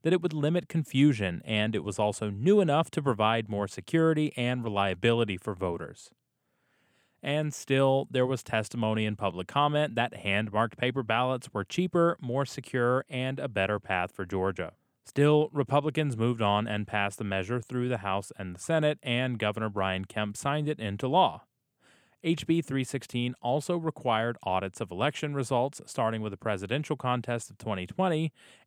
that it would limit confusion and it was also new enough to provide more security and reliability for voters. and still there was testimony in public comment that hand-marked paper ballots were cheaper more secure and a better path for georgia still republicans moved on and passed the measure through the house and the senate and governor brian kemp signed it into law. HB 316 also required audits of election results starting with the presidential contest of 2020